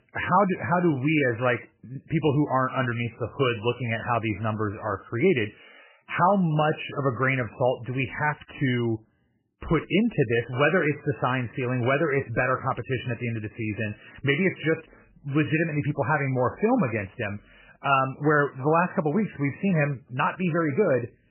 how do how do we as like people who aren't underneath the hood looking at how these numbers are created how much of a grain of salt do we have to put into this whether it's the sign stealing whether it's better competition at the end of the season maybe it's just legitimately people having more film against him um, where the last couple weeks we've seen him not be very good.